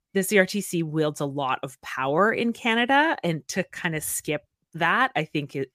the CRTC wields a lot of power in Canada and to kind of skip that I think it